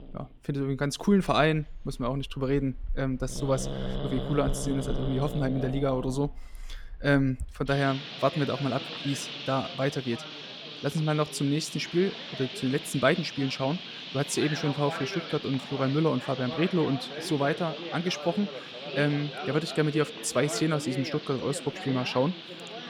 ja, finde es einen ganz coolen Verein, muss man auch nicht drüber reden, ähm, dass sowas irgendwie cooler anzusehen ist als irgendwie Hoffenheim in der Liga oder so. Ähm, von daher warten wir da auch mal ab, wie es da weitergeht. Lass uns mal noch zum nächsten Spiel oder zu den letzten beiden Spielen schauen. Du hast ja eben schon VfL Stuttgart und Florian Müller und Fabian Bredlow und so weiter angesprochen. Da ähm, ja, würde ich gerne mit dir auf zwei Szenen aus diesem stuttgart augsburg spiel mal schauen.